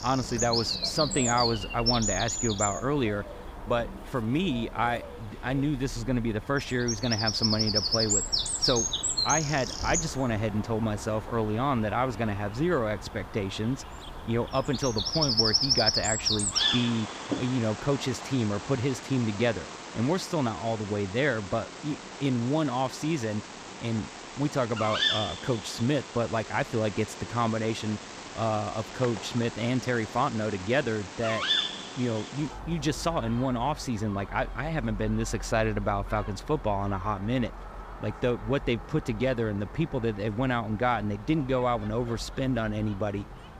honestly, that was something I was I wanted to ask you about earlier. But for me, I, I knew this was going to be the first year he was going to have some money to play with. So I had I just went ahead and told myself early on that I was going to have zero expectations. You know, up until the point where he got to actually be you know coach his team or put his team together. And we're still not all the way there. But in one off season, and we talk about uh, Coach Smith, but like I feel like it's the combination. Uh, of coach Smith and Terry Fontenot together that you know you, you just saw in one offseason like I, I haven't been this excited about Falcons football in a hot minute like the what they've put together and the people that they went out and got and they didn't go out and overspend on anybody